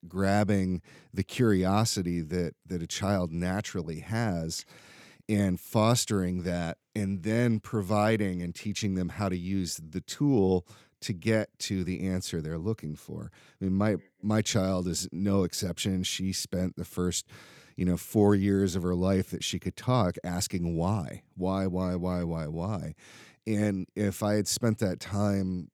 grabbing the curiosity that that a child naturally has and fostering that and then providing and teaching them how to use the tool to get to the answer they're looking for. I mean, my, my child is no exception. She spent the first, you know, four years of her life that she could talk asking why, why, why, why, why, why. And if I had spent that time